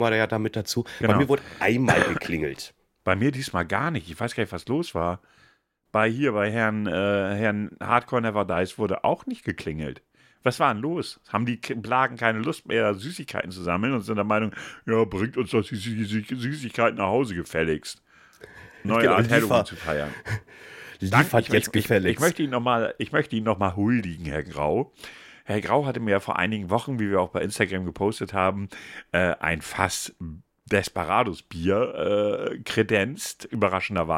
da ja damit dazu, genau. bei mir wurde einmal geklingelt. Bei mir diesmal gar nicht, ich weiß gar nicht, was los war, bei hier, bei Herrn, äh, Herrn Hardcore Never Dies wurde auch nicht geklingelt. Was war denn los? Haben die Plagen keine Lust mehr, Süßigkeiten zu sammeln und sind der Meinung, ja, bringt uns die Süß- Süß- Süß- Süß- Süßigkeiten nach Hause, gefälligst. Neue ich glaube, Art zu feiern. Die möchte jetzt mich, gefälligst. Ich, ich möchte Ihnen nochmal ihn noch huldigen, Herr Grau. Herr Grau hatte mir vor einigen Wochen, wie wir auch bei Instagram gepostet haben, äh, ein Fass Desperados Bier äh, kredenzt,